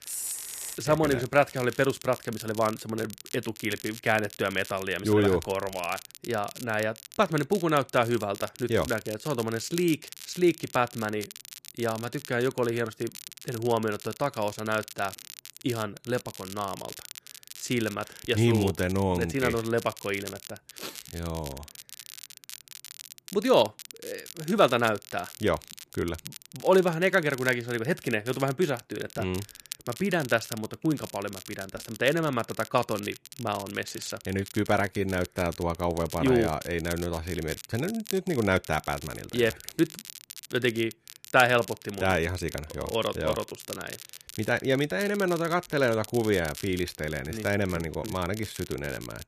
Samoin, kun se prätkä oli perusprätkä, missä oli vain semmoinen etukilpi käännettyä metallia, missä oli korvaa, ja näin, ja Batmanin puku näyttää hyvältä. Nyt joo. näkee, että se on tämmöinen sleek, sleekki Batmani, ja mä tykkään, joku oli hienosti tehnyt huomioon, että takaosa näyttää ihan lepakon naamalta. Silmät ja suu. Niin muuten onkin. Ne, siinä on lepakko Joo. Mut joo hyvältä näyttää. Joo, kyllä. Oli vähän ekan kerran, kun näkisin, se oli, että hetkinen, joutui vähän pysähtyyn, että mm. mä pidän tästä, mutta kuinka paljon mä pidän tästä. Mutta enemmän mä tätä katon, niin mä oon messissä. Ja nyt kypäräkin näyttää tuo kauvoja ja ei näy nyt taas ilmiä. Se nyt, nyt, nyt niin näyttää Batmanilta. Jep, nyt jotenkin tämä helpotti mun tää ihan sikan, joo, odot, joo. odotusta näin. Mitä, ja mitä enemmän noita kattelee noita kuvia ja fiilistelee, niin, niin sitä enemmän niin kuin, mm. mä ainakin sytyn enemmän.